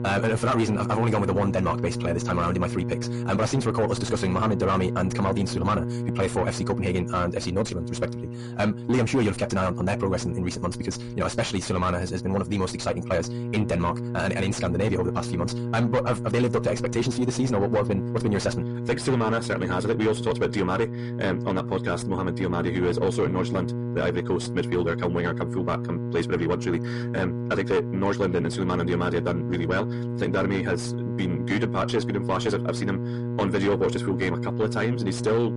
Um, and, and for that reason, I've, I've only gone with the one Denmark based player this time around in my three picks. Um, but I seem to recall us discussing Mohamed Darami and Kamal Dean Suleimana, who play for FC Copenhagen and FC Nordsjælland, respectively. Um, Lee, I'm sure you'll have kept an eye on, on their progress in, in recent months because, you know, especially Suleimana has, has been one of the most exciting players in Denmark and, and in Scandinavia over the past few months. Um, but have, have they lived up to expectations for you this season, or what, what have been what's been your assessment? I think Sulemana, certainly has. I think we also talked about Diomadi um, on that podcast. Mohamed Diomadi, who is also in Norgeland, the Ivory Coast midfielder, come winger, come fullback, come plays, whatever he wants, really. Um, I think that Norgeland and, and Suleiman and Diomadi have done really well. I think Dharami has been good in patches, good in flashes. I've, I've seen him on video, I've watched his full game a couple of times, and he's still